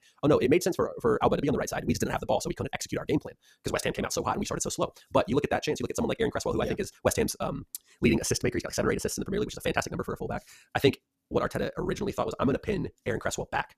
oh no, it made sense for, for Alba to be on the right side. We just didn't have the ball, so we couldn't execute our game plan because West Ham came out so hot and we started so slow. But you look at that chance, you look at someone like Aaron Cresswell, who I yeah. think is West Ham's. Um, Leading assist maker, he's got like seven or eight assists in the Premier League, which is a fantastic number for a fullback. I think what Arteta originally thought was, I'm gonna pin Aaron Cresswell back